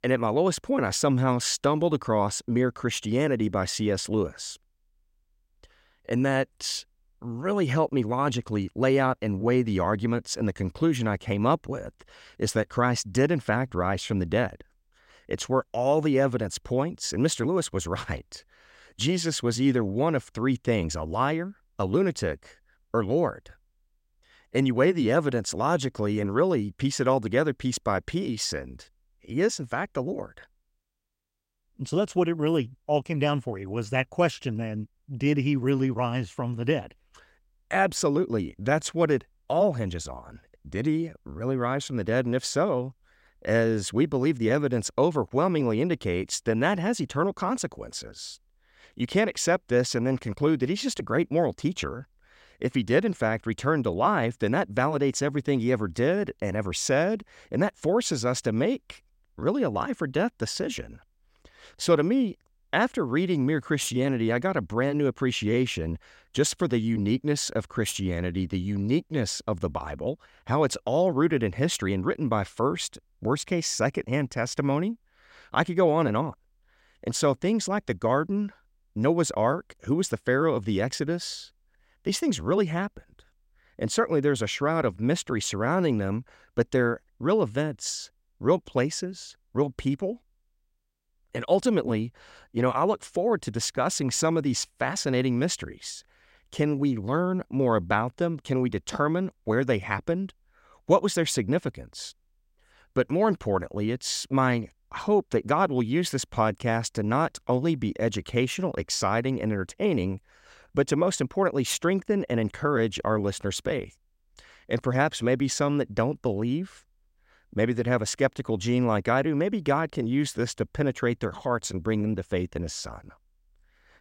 and at my lowest point, I somehow stumbled across *Mere Christianity* by C.S. Lewis, and that really helped me logically lay out and weigh the arguments. And the conclusion I came up with is that Christ did, in fact, rise from the dead. It's where all the evidence points, and Mr. Lewis was right. Jesus was either one of three things a liar, a lunatic, or Lord. And you weigh the evidence logically and really piece it all together piece by piece, and he is in fact the Lord. And so that's what it really all came down for you was that question then, did he really rise from the dead? Absolutely. That's what it all hinges on. Did he really rise from the dead? And if so, as we believe the evidence overwhelmingly indicates, then that has eternal consequences. You can't accept this and then conclude that he's just a great moral teacher. If he did, in fact, return to life, then that validates everything he ever did and ever said, and that forces us to make really a life or death decision. So to me, after reading Mere Christianity, I got a brand new appreciation just for the uniqueness of Christianity, the uniqueness of the Bible, how it's all rooted in history and written by first, worst case, second hand testimony. I could go on and on. And so things like the garden, Noah's Ark, who was the Pharaoh of the Exodus, these things really happened. And certainly there's a shroud of mystery surrounding them, but they're real events, real places, real people. And ultimately, you know, I look forward to discussing some of these fascinating mysteries. Can we learn more about them? Can we determine where they happened? What was their significance? But more importantly, it's my hope that God will use this podcast to not only be educational, exciting, and entertaining, but to most importantly strengthen and encourage our listeners' faith. And perhaps maybe some that don't believe. Maybe they'd have a skeptical gene like I do. Maybe God can use this to penetrate their hearts and bring them to faith in His Son.